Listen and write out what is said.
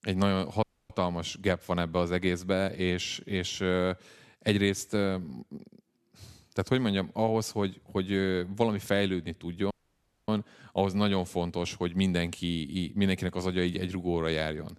Egy nagyon hatalmas gap van ebbe az egészbe, és, és uh, egyrészt. Uh, tehát, hogy mondjam, ahhoz, hogy, hogy valami fejlődni tudjon, ahhoz nagyon fontos, hogy mindenki, mindenkinek az agya így egy rugóra járjon.